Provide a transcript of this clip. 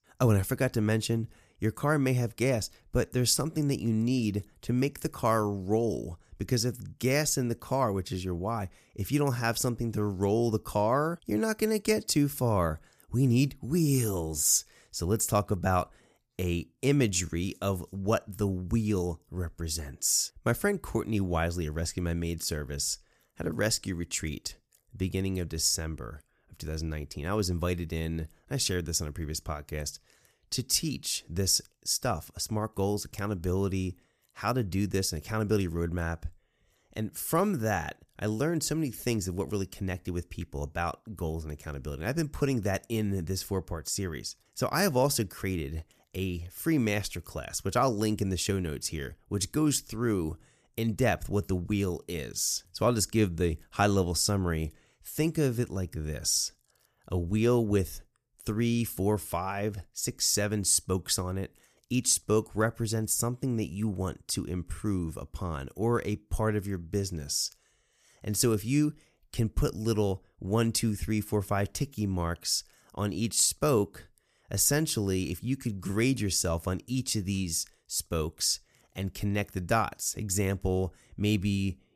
Oh, and I forgot to mention, your car may have gas, but there's something that you need to make the car roll. Because if gas in the car, which is your why, if you don't have something to roll the car, you're not going to get too far. We need wheels. So let's talk about. A imagery of what the wheel represents. My friend Courtney Wisely, a rescue my maid service, had a rescue retreat beginning of December of 2019. I was invited in, I shared this on a previous podcast, to teach this stuff, smart goals, accountability, how to do this, an accountability roadmap. And from that, I learned so many things of what really connected with people about goals and accountability. And I've been putting that in this four-part series. So I have also created a free masterclass, which I'll link in the show notes here, which goes through in depth what the wheel is. So I'll just give the high level summary. Think of it like this a wheel with three, four, five, six, seven spokes on it. Each spoke represents something that you want to improve upon or a part of your business. And so if you can put little one, two, three, four, five ticky marks on each spoke, Essentially, if you could grade yourself on each of these spokes and connect the dots, example, maybe